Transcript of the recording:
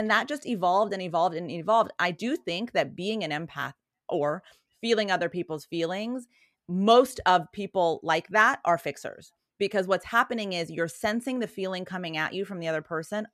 that just evolved and evolved and evolved. I do think that being an empath or feeling other people's feelings, most of people like that are fixers. Because what's happening is you're sensing the feeling coming at you from the other person